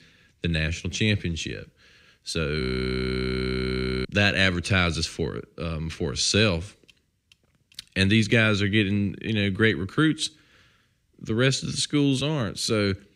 the national championship. So that advertises for um, for itself, and these guys are getting you know great recruits. The rest of the schools aren't. So